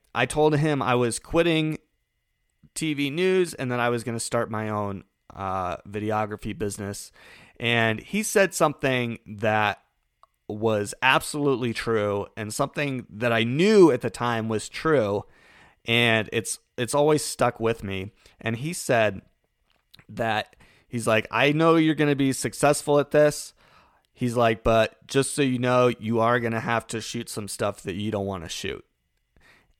I told him I was quitting. TV news, and then I was going to start my own uh, videography business. And he said something that was absolutely true, and something that I knew at the time was true. And it's it's always stuck with me. And he said that he's like, I know you're going to be successful at this. He's like, but just so you know, you are going to have to shoot some stuff that you don't want to shoot